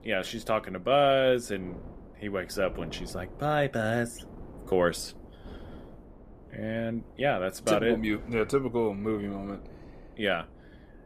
yeah, she's talking to buzz and he wakes up when she's like, bye buzz. Of course. And yeah, that's about typical it. Mute. Yeah. Typical movie moment. Yeah.